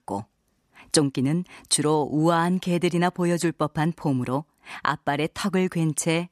쫑기는 주로 우아한 개들이나 보여줄 법한 폼으로 앞발에 턱을 괜채